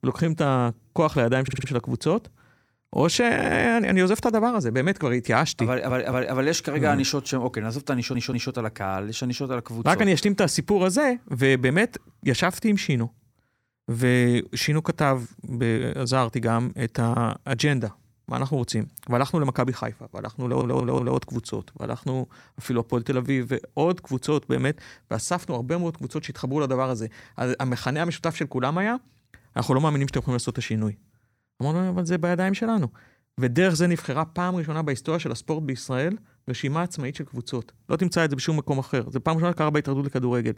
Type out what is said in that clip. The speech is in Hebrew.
לוקחים את הכוח לידיים של הקבוצות, או שאני עוזב את הדבר הזה, באמת כבר התייאשתי. אבל, אבל יש כרגע ענישות ש... אוקיי, okay, נעזוב את הענישות על הקהל, יש ענישות על הקבוצות. רק אני אשלים את הסיפור הזה, ובאמת, ישבתי עם שינו, ושינו כתב, עזרתי גם, את האג'נדה, מה אנחנו רוצים. והלכנו למכבי חיפה, והלכנו לעוד קבוצות, והלכנו אפילו הפועל תל אביב, ועוד קבוצות באמת, ואספנו הרבה מאוד קבוצות שהתחברו לדבר הזה. המכנה המשותף של כולם היה, אנחנו לא מאמינים שאתם יכולים לעשות את השינוי. אמרנו, אבל זה בידיים שלנו. ודרך זה נבחרה פעם ראשונה בהיסטוריה של הספורט בישראל, רשימה עצמאית של קבוצות. לא תמצא את זה בשום מקום אחר. זה פעם ראשונה קרה בהתרדות לכדורגל.